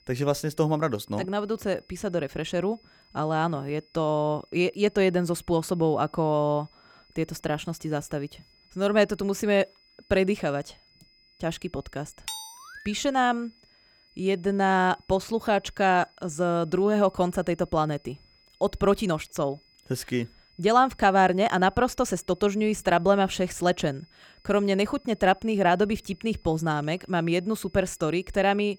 takže vlastně z toho mám radost. No? Tak na písa do refresheru, ale ano, je to, je, je to, jeden zo so způsobů, ako tyto strašnosti zastavit. Z normálně to tu musíme predýchávat. Těžký podcast. Píše nám jedna poslucháčka z druhého konca tejto planety. Od protinožcov. Hezky. Dělám v kavárně a naprosto se stotožňuji s trablema všech slečen. Kromě nechutně trapných rádoby vtipných poznámek, mám jednu super story, která mi